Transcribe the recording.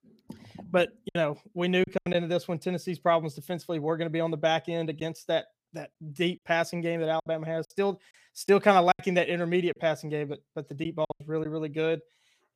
But you know, we knew coming into this one, Tennessee's problems defensively were going to be on the back end against that that deep passing game that Alabama has. Still, still kind of lacking that intermediate passing game, but but the deep ball is really, really good.